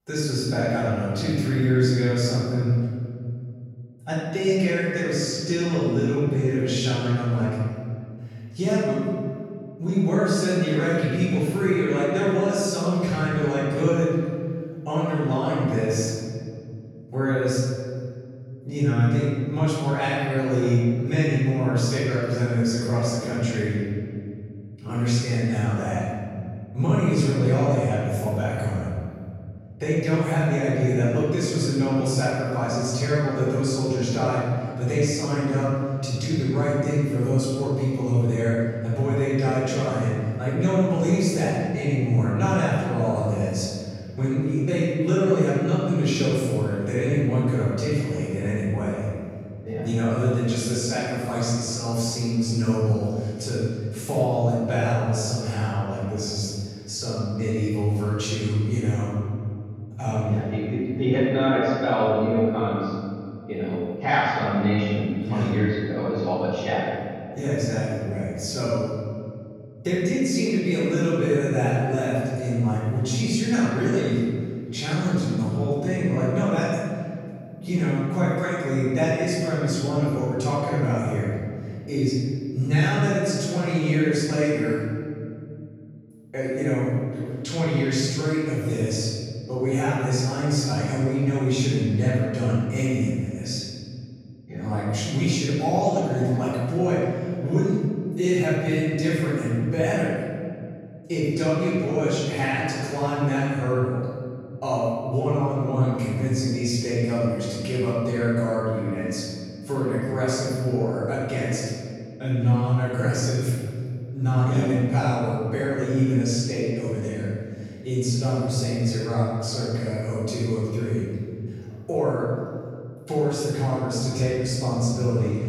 this was back i don't know two three years ago something I think, Eric, there was still a little bit of a shine on, like, yeah, but we were setting the Iraqi people free, or like there was some kind of like good underlying this. Whereas, you know, I think much more accurately, many more state representatives across the country mm-hmm. understand now that money is really all they have to fall back on. They don't have the idea that, look, this was a noble sacrifice. It's terrible that those soldiers died, but they signed up to do the right thing for those poor people over there. And boy, they died right. trying. Like, no one believes that anymore. Not after all of this. When they literally have nothing to show for it that anyone could articulate in any way, yeah. you know, other than just the sacrifice itself seems noble to fall in battle somehow. Like, this is some medieval virtue, you know. Um, yeah, the, the, the hypnotic spell the neocons, you know, cast on the nation 20 yeah. years ago is all but shattered. Yeah, exactly right. So there did seem to be a little bit of that left in, like, well, geez, you're not really challenging the whole thing. But, like, no, that, you know, quite frankly, that is premise one of what we're talking about here is now that it's 20 years later, uh, you know, 20 years straight of this. But we have this hindsight, and we know we should have never done any of this. Yeah. Like we should all agree. That like, boy, wouldn't it have been different and better if W. Bush had to climb that hurdle of one-on-one convincing these state governors to give up their guard units for an aggressive war against a non-aggressive, not yeah. even power, barely even a state over there. In Saddam Hussein's Iraq circa 02, or force the Congress to take responsibility.